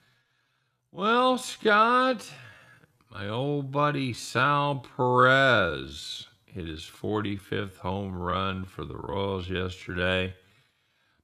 Well, Scott, my old buddy Sal Perez hit his 45th home run for the Royals yesterday.